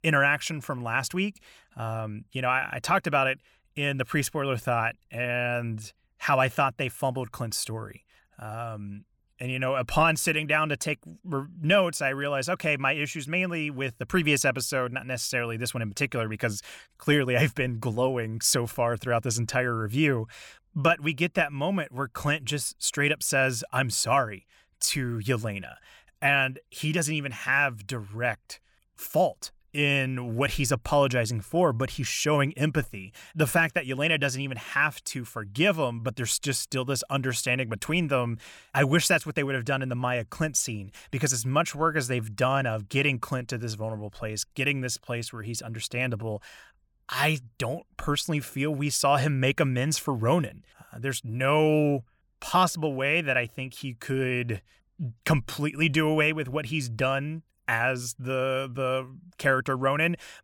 interaction from last week um, you know i i talked about it in the pre spoiler thought and how I thought they fumbled Clint's story. Um, and, you know, upon sitting down to take re- notes, I realized okay, my issue's mainly with the previous episode, not necessarily this one in particular, because clearly I've been glowing so far throughout this entire review. But we get that moment where Clint just straight up says, I'm sorry to Yelena. And he doesn't even have direct fault. In what he's apologizing for, but he's showing empathy. The fact that Yelena doesn't even have to forgive him, but there's just still this understanding between them. I wish that's what they would have done in the Maya Clint scene, because as much work as they've done of getting Clint to this vulnerable place, getting this place where he's understandable, I don't personally feel we saw him make amends for Ronan. Uh, there's no possible way that I think he could completely do away with what he's done as the the character Ronan